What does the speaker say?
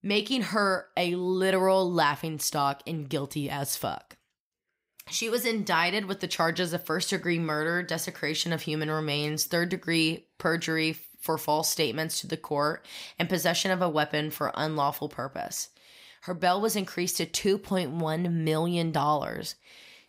making her a literal laughingstock and guilty as fuck. She was indicted with the charges of first degree murder, desecration of human remains, third degree perjury for false statements to the court, and possession of a weapon for unlawful purpose. Her bail was increased to $2.1 million.